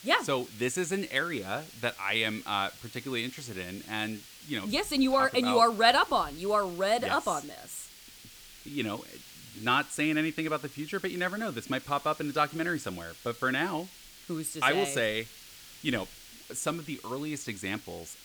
Yes. Yeah. So this is an area that I am uh, particularly interested in, and you know, yes, and you are and about, you are read up on. You are read yes. up on this. You know, not saying anything about the future, but you never know. This might pop up in a documentary somewhere. But for now, who is I will say, you know, some of the earliest examples